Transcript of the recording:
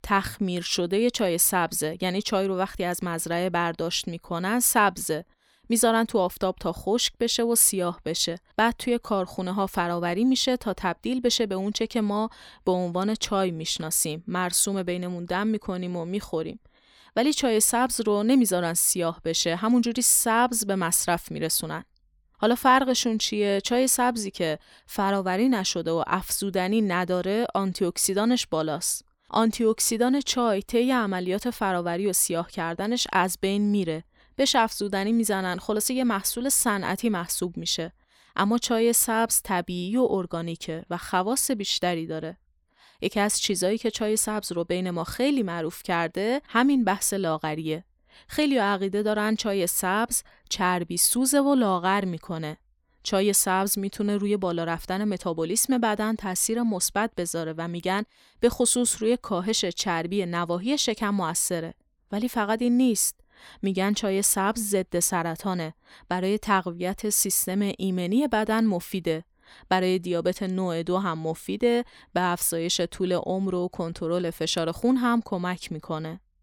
تخمیر شده یه چای سبزه یعنی چای رو وقتی از مزرعه برداشت میکنن سبزه میذارن تو آفتاب تا خشک بشه و سیاه بشه بعد توی کارخونه ها فراوری میشه تا تبدیل بشه به اونچه که ما به عنوان چای میشناسیم مرسوم بینمون دم میکنیم و میخوریم ولی چای سبز رو نمیذارن سیاه بشه همونجوری سبز به مصرف میرسونن حالا فرقشون چیه چای سبزی که فراوری نشده و افزودنی نداره آنتی اکسیدانش بالاست آنتی اکسیدان چای طی عملیات فراوری و سیاه کردنش از بین میره به افزودنی میزنن خلاصه یه محصول صنعتی محسوب میشه اما چای سبز طبیعی و ارگانیکه و خواص بیشتری داره یکی از چیزایی که چای سبز رو بین ما خیلی معروف کرده همین بحث لاغریه. خیلی عقیده دارن چای سبز چربی سوزه و لاغر میکنه. چای سبز میتونه روی بالا رفتن متابولیسم بدن تاثیر مثبت بذاره و میگن به خصوص روی کاهش چربی نواحی شکم موثره ولی فقط این نیست میگن چای سبز ضد سرطانه برای تقویت سیستم ایمنی بدن مفیده برای دیابت نوع دو هم مفیده به افزایش طول عمر و کنترل فشار خون هم کمک میکنه.